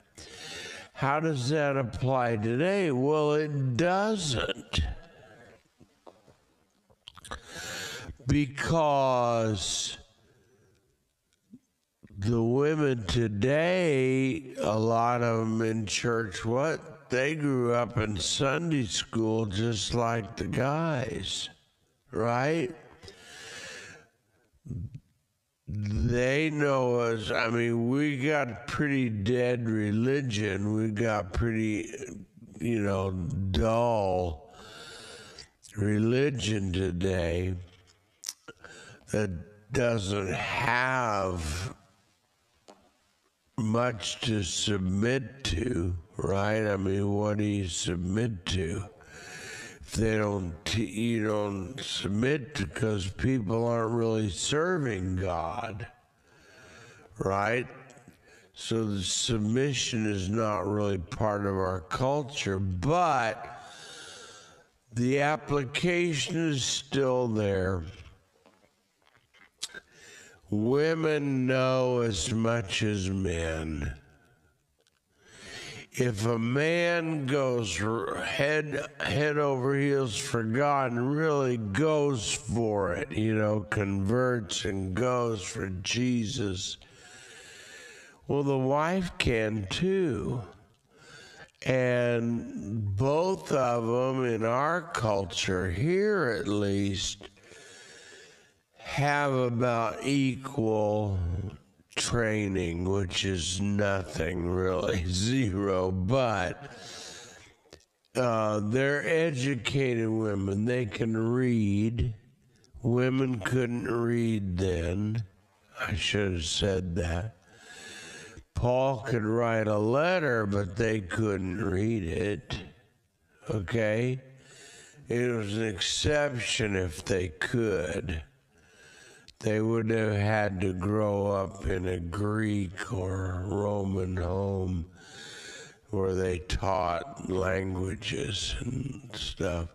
How does that apply today? Well, it doesn't, because the women today, a lot of them in church, what they grew up in Sunday school, just like the guys, right? They know us. I mean, we got pretty dead religion. We got pretty you know dull religion today that doesn't have. Much to submit to, right? I mean, what do you submit to if they don't, t- you don't submit because people aren't really serving God, right? So the submission is not really part of our culture, but the application is still there. Women know as much as men. If a man goes head head over heels for God and really goes for it, you know, converts and goes for Jesus, well, the wife can too, and both of them in our culture here at least have about equal. Training, which is nothing really, zero. But uh, they're educated women; they can read. Women couldn't read then. I should have said that Paul could write a letter, but they couldn't read it. Okay, it was an exception if they could; they would have had to grow up in a Greek or Roman home where they taught languages and stuff.